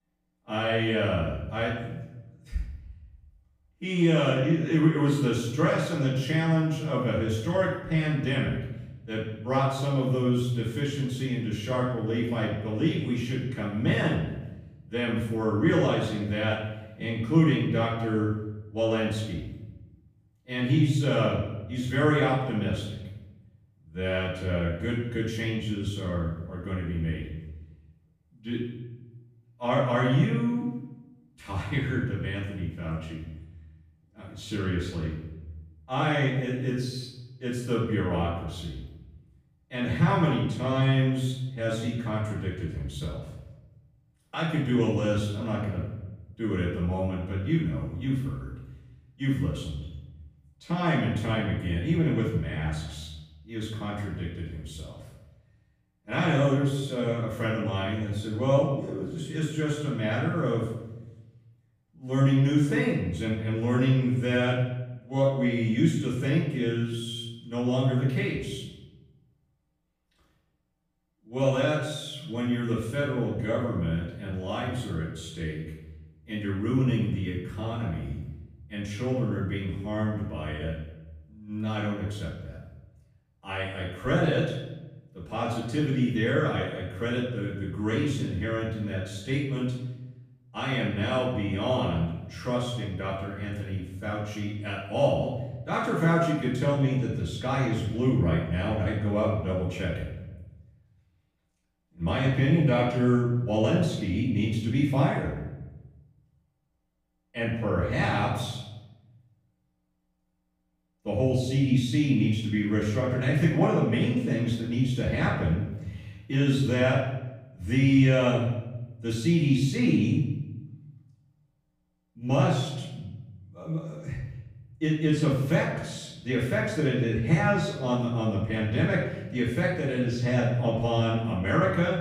I uh, I." he uh, it, it was the stress and the challenge of a historic pandemic that brought some of those deficiency into sharp relief i believe we should commend them for realizing that including dr Walensky. and he's uh, he's very optimistic that uh, good good changes are are going to be made Do, are are you tired of anthony fauci uh, seriously i it, it's it's the bureaucracy and how many times has he contradicted himself i could do a list i'm not gonna do it at the moment but you know you've heard you've listened time and time again even with masks he has contradicted himself and i know there's uh, a friend of mine that said well it was, it's just a matter of Learning new things and, and learning that what we used to think is no longer the case. Well, that's when you're the federal government and lives are at stake and you're ruining the economy and children are being harmed by it. No, I don't accept that. I, I credit the positivity there, I, I credit the, the grace inherent in that statement. I am now beyond trusting Dr. Anthony Fauci at all. Dr. Fauci could tell me that the sky is blue right now, and I'd go out and double check it. In my opinion, Dr. Walensky needs to be fired. And perhaps the whole CDC needs to be restructured. I think one of the main things that needs to happen is that the, uh, the CDC. Must um, uh, it, its effects, the effects that it has on the, on the pandemic, the effect that it has had upon America